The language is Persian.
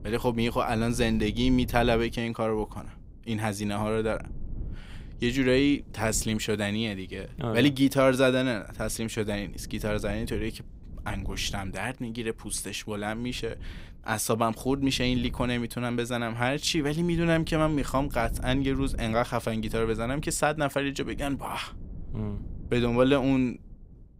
ولی خب میگه خب الان زندگی میطلبه که این کارو بکنم این هزینه ها رو دارم یه جوره ای تسلیم شدنیه دیگه آه. ولی گیتار زدن تسلیم شدنی نیست گیتار زدن اینطوریه ای که انگشتم درد میگیره پوستش بلند میشه اعصابم خود میشه این لیکو نمیتونم بزنم هر چی ولی میدونم که من میخوام قطعا یه روز انقدر خفن گیتار بزنم که صد نفر اینجا بگن باه آه. به دنبال اون